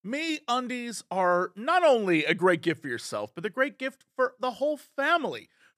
Me Undies are not only a great gift for yourself, but a great gift for the whole family.